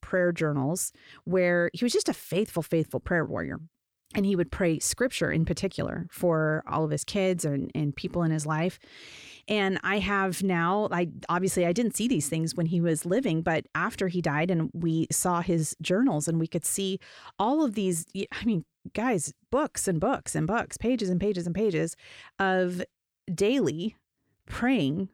prayer journals where he was just a faithful, faithful prayer warrior. And he would pray scripture in particular for all of his kids and, and people in his life. And I have now, I obviously I didn't see these things when he was living, but after he died and we saw his journals and we could see all of these, I mean, Guys, books and books and books, pages and pages and pages of daily praying